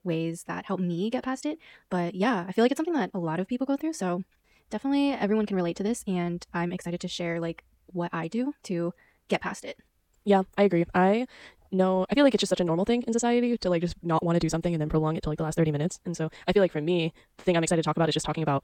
ways that help me get past it. But yeah, I feel like it's something that a lot of people go through, so definitely everyone can relate to this and I'm excited to share like what I do to get past it. Yeah, I agree. I know, I feel like it's just such a normal thing in society to like just not want to do something and then prolong it to like the last 30 minutes. And so I feel like for me, the thing I'm excited to talk about is just talking about